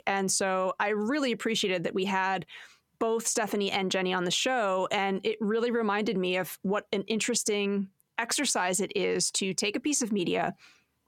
And so I really appreciated that we had both Stephanie and Jenny on the show. And it really reminded me of what an interesting exercise it is to take a piece of media,